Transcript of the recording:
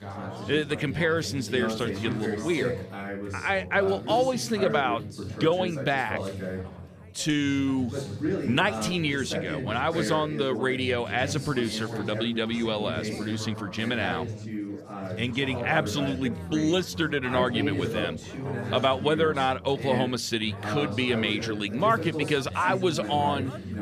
the comparisons there starts to get a little weird i, I will always think about Going back to 19 years ago, when I was on the radio as a producer for WWLS, producing for Jim and Al, and getting absolutely blistered in an argument with them about whether or not Oklahoma City could be a major league market, because I was on